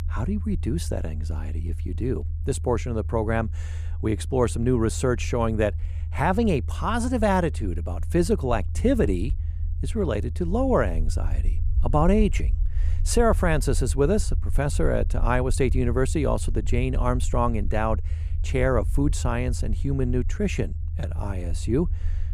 how do you reduce that anxiety if you do? This portion of the program, we explore some new research showing that having a positive attitude about physical activity is related to lower anxiety about aging. Sarah Francis is with us, a professor at Iowa State University, also the Jane Armstrong Endowed Chair of Food Science and Human Nutrition at ISU.